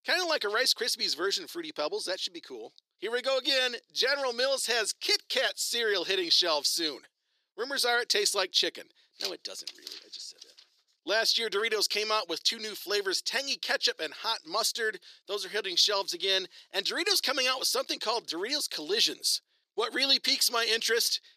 kind of like a rice krispies version of fruity pebbles that should be cool here we go again general mills has kit-kat cereal hitting shelves soon rumors are it tastes like chicken no, it doesn't really. I just said that. Last year, Doritos came out with two new flavors, tangy ketchup and hot mustard. Those are hitting shelves again. And Doritos coming out with something called Doritos Collisions. What really piques my interest